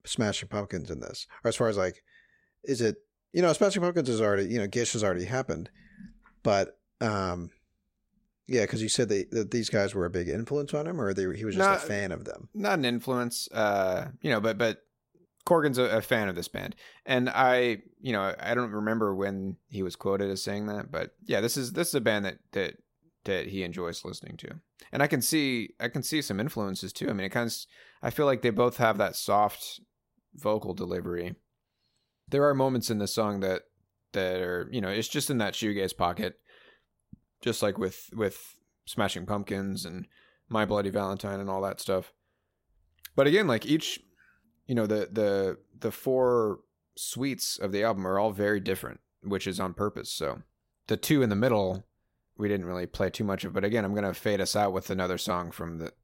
Smashing Pumpkins in this or as far as like, is it you know Smashing Pumpkins is already you know gish has already happened, but um, yeah, because you said they, that these guys were a big influence on him or they he was just not, a fan of them, not an influence uh you know but but. Corgan's a fan of this band, and I, you know, I don't remember when he was quoted as saying that, but yeah, this is this is a band that that that he enjoys listening to, and I can see I can see some influences too. I mean, it kind of I feel like they both have that soft vocal delivery. There are moments in the song that that are you know it's just in that shoegaze pocket, just like with with Smashing Pumpkins and My Bloody Valentine and all that stuff, but again, like each. You know the, the the four suites of the album are all very different, which is on purpose. So the two in the middle, we didn't really play too much of. But again, I'm gonna fade us out with another song from